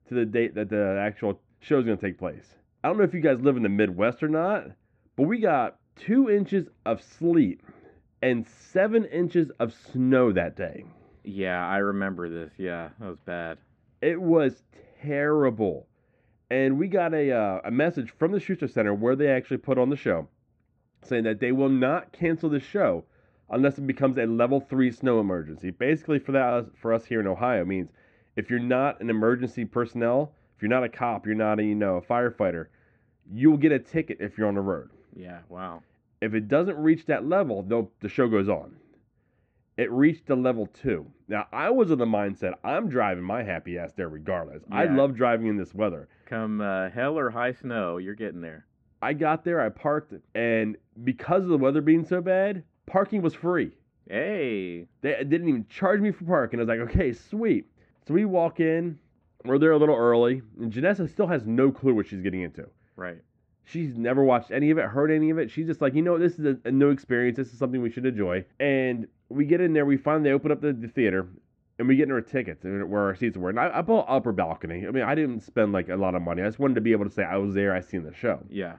to the date that the actual show is gonna take place i don't know if you guys live in the midwest or not but we got two inches of sleep and seven inches of snow that day. Yeah, I remember this. Yeah, that was bad. It was terrible. And we got a, uh, a message from the Schuster Center where they actually put on the show saying that they will not cancel the show unless it becomes a level three snow emergency. Basically, for, that, for us here in Ohio, means if you're not an emergency personnel, if you're not a cop, you're not a, you know a firefighter, you'll get a ticket if you're on the road. Yeah, wow. If it doesn't reach that level, the show goes on. It reached a level two. Now, I was of the mindset, I'm driving my happy ass there regardless. Yeah. I love driving in this weather. Come uh, hell or high snow, you're getting there. I got there, I parked, and because of the weather being so bad, parking was free. Hey. They didn't even charge me for parking. I was like, okay, sweet. So we walk in, we're there a little early, and Janessa still has no clue what she's getting into. Right. She's never watched any of it, heard any of it. She's just like, you know, this is a, a new experience. This is something we should enjoy. And we get in there. We finally open up the, the theater and we get in our tickets and where our seats were. And I bought upper balcony. I mean, I didn't spend like a lot of money. I just wanted to be able to say I was there. I seen the show. Yeah.